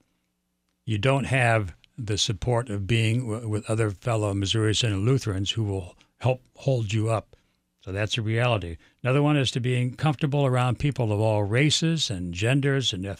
you don't have the support of being w- with other fellow Missouri Synod Lutherans who will help hold you up. So that's a reality. Another one is to being comfortable around people of all races and genders and